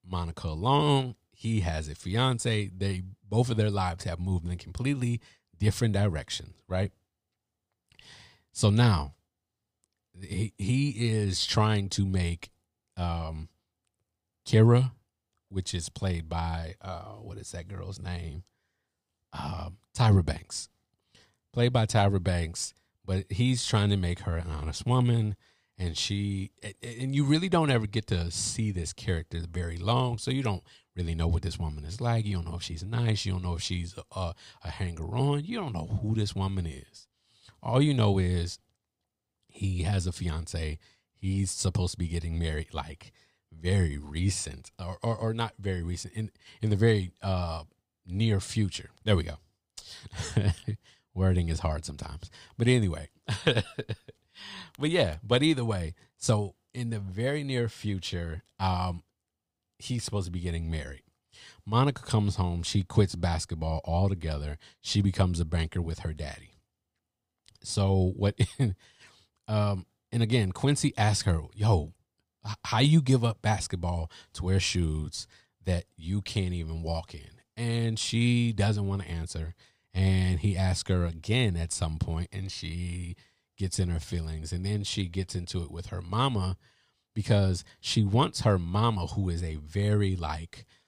monica along he has a fiance they both of their lives have moved in a completely different directions right so now he, he is trying to make um kira which is played by uh, what is that girl's name? Um, Tyra Banks, played by Tyra Banks, but he's trying to make her an honest woman, and she and, and you really don't ever get to see this character very long, so you don't really know what this woman is like. You don't know if she's nice. You don't know if she's a, a, a hanger on. You don't know who this woman is. All you know is he has a fiance. He's supposed to be getting married, like. Very recent or, or or not very recent in in the very uh near future. There we go. Wording is hard sometimes. But anyway. but yeah, but either way, so in the very near future, um he's supposed to be getting married. Monica comes home, she quits basketball altogether, she becomes a banker with her daddy. So what um and again, Quincy asks her, yo how you give up basketball to wear shoes that you can't even walk in and she doesn't want to answer and he asks her again at some point and she gets in her feelings and then she gets into it with her mama because she wants her mama who is a very like